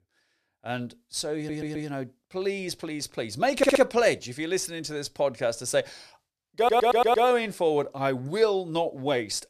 And so, you know, please, please, please make a pledge if you're listening to this podcast to say, going forward, I will not waste